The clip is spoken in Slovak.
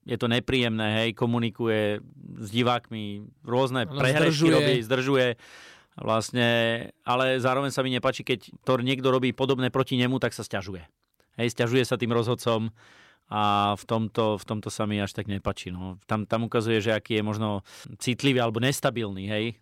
Je to nepríjemné, hej, komunikuje s divákmi, rôzne prehrešky robí, zdržuje. Vlastne, ale zároveň sa mi nepáči, keď to niekto robí podobné proti nemu, tak sa sťažuje. Hej, sťažuje sa tým rozhodcom a v tomto, v tomto sa mi až tak nepáči. No, tam, tam, ukazuje, že aký je možno citlivý alebo nestabilný. Hej.